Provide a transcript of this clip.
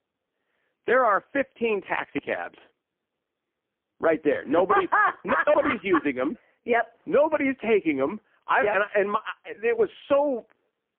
There are 15 taxicabs. Right there, nobody's nobody's using them. Yep. Nobody's taking them. I, yep. and, I, and my it was so